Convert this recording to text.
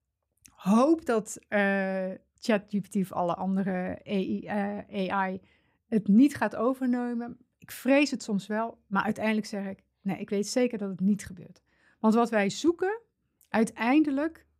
hoop dat uh, ChatGPT of alle andere AI AI, het niet gaat overnemen. Ik vrees het soms wel. Maar uiteindelijk zeg ik, nee, ik weet zeker dat het niet gebeurt. Want wat wij zoeken uiteindelijk